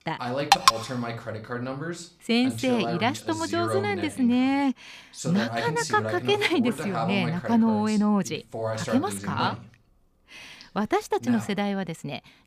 た先生、イラストも上手なんですね。なかなか描けないですよね、中野大江の王子。描けますか私たちの世代はですね